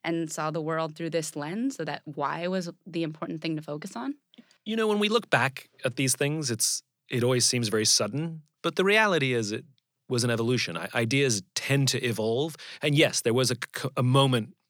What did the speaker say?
and saw the world through this lens, so that why was the important thing to focus on? You know, when we look back at these things, it's it always seems very sudden. But the reality is, it was an evolution. Ideas tend to evolve, and yes, there was a, a moment,